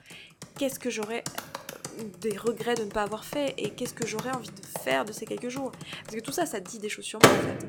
qu'est-ce que j'aurais des regrets de ne pas avoir fait et qu'est-ce que j'aurais envie de faire de ces quelques jours parce que tout ça ça dit des choses sur moi en fait